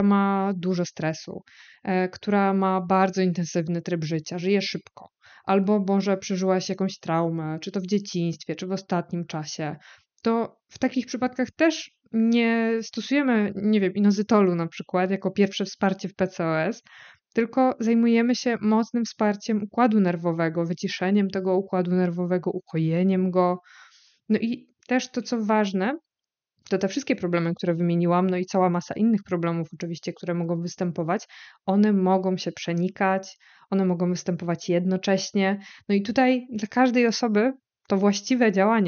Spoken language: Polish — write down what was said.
ma dużo stresu, która ma bardzo intensywny tryb życia, żyje szybko, albo może przeżyłaś jakąś traumę, czy to w dzieciństwie, czy w ostatnim czasie, to w takich przypadkach też nie stosujemy, nie wiem, inozytolu na przykład jako pierwsze wsparcie w PCOS, tylko zajmujemy się mocnym wsparciem układu nerwowego, wyciszeniem tego układu nerwowego, ukojeniem go. No i też to, co ważne, to te wszystkie problemy, które wymieniłam, no i cała masa innych problemów, oczywiście, które mogą występować. One mogą się przenikać, one mogą występować jednocześnie, no i tutaj, dla każdej osoby, to właściwe